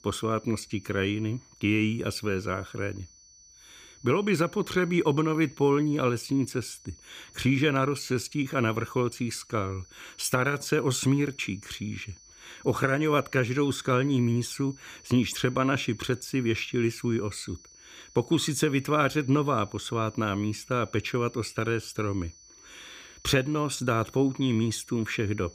posvátnosti krajiny, k její a své záchraně? Bylo by zapotřebí obnovit polní a lesní cesty, kříže na rozcestích a na vrcholcích skal, starat se o smírčí kříže, Ochraňovat každou skalní mísu, z níž třeba naši předci věštili svůj osud. Pokusit se vytvářet nová posvátná místa a pečovat o staré stromy. Přednost dát poutní místům všech